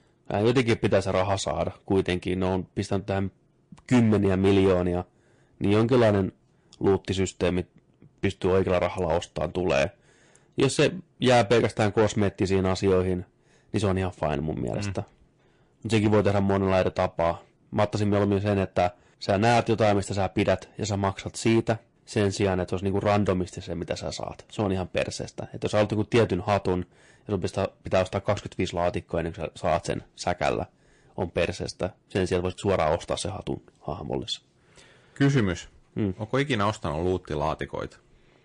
Jotenkin pitäisi raha saada kuitenkin. Ne on pistänyt tähän kymmeniä miljoonia, niin jonkinlainen luuttisysteemi pystyy oikealla rahalla ostamaan, tulee. Jos se jää pelkästään kosmeettisiin asioihin, niin se on ihan fine mun mielestä. Mm. Mutta sekin voi tehdä monella eri tapaa. Mä ottaisin sen, että sä näet jotain, mistä sä pidät, ja sä maksat siitä, sen sijaan, että se olisi niin kuin randomisti se, mitä sä saat. Se on ihan perseestä. Että jos haluat tietyn hatun ja sun pitää, ostaa 25 laatikkoa ennen kuin sä saat sen säkällä, on perseestä. Sen sijaan että voisit suoraan ostaa se hatun hahmolle. Kysymys. Hmm. Onko ikinä ostanut luuttilaatikoita